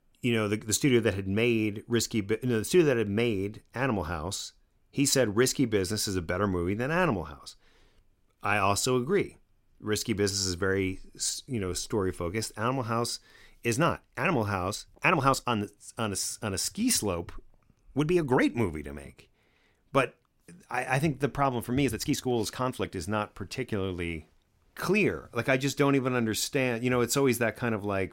you know the, the studio that had made risky you know, the studio that had made animal house he said risky business is a better movie than animal house i also agree risky business is very you know story focused animal house is not animal house animal house on the, on, a, on a ski slope would be a great movie to make but I, I think the problem for me is that ski schools conflict is not particularly clear like i just don't even understand you know it's always that kind of